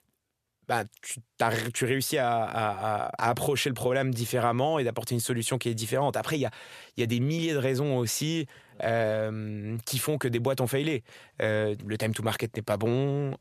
Bah, tu, tu réussis à, à, à approcher le problème différemment et d'apporter une solution qui est différente. Après, il y a, y a des milliers de raisons aussi euh, qui font que des boîtes ont failé. Euh, le time to market n'est pas bon. Euh,